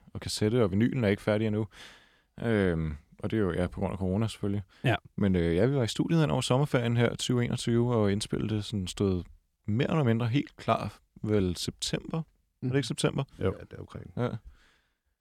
og kassette, og vinylen er ikke færdig endnu. Øh, og det er jo ja, på grund af corona, selvfølgelig. Ja. Men øh, ja, vi var i studiet den over sommerferien her, 2021, og indspillet stod mere eller mindre helt klar, vel september, mm-hmm. er det ikke september? Ja, det er okay. jo ja. omkring.